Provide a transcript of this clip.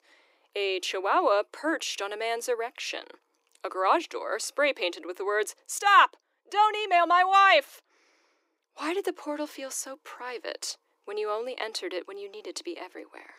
a chihuahua perched on a man's erection, a garage door spray painted with the words, Stop! Don't email my wife! Why did the portal feel so private when you only entered it when you needed to be everywhere?